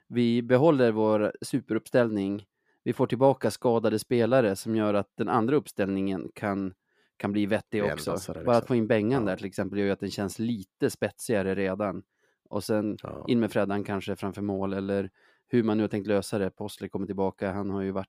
vi behåller vår superuppställning. Vi får tillbaka skadade spelare som gör att den andra uppställningen kan kan bli vettig Vända, också. Så Bara att, också. att få in Bengan ja. där till exempel gör ju att den känns lite spetsigare redan. Och sen ja. in med Fredan kanske framför mål eller hur man nu har tänkt lösa det. Postle kommer tillbaka. Han har ju